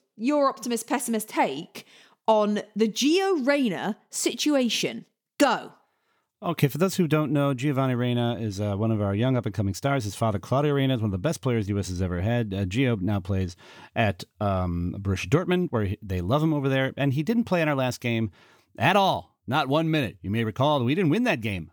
your optimist, pessimist take on the Geo Reyna situation go. Okay, for those who don't know, Giovanni Reina is uh, one of our young up-and-coming stars. His father, Claudio Reyna, is one of the best players the US has ever had. Uh, Gio now plays at um, Borussia Dortmund, where he, they love him over there. And he didn't play in our last game at all—not one minute. You may recall that we didn't win that game.